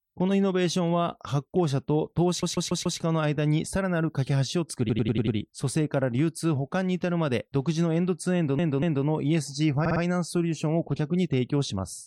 。このイノベーションは、発行者と投資家の間にさらなる架け橋を作り、蘇生から流通保管に至るまで、独自のエンドツーエンドの ESG ファイナンスソリューションを顧客に提供します